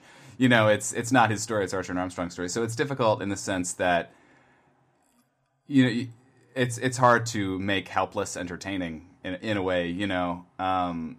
You know, it's it's not his story; it's Archer and Armstrong's story. So it's difficult in the sense that, you know, it's it's hard to make helpless entertaining in in a way. You know, um,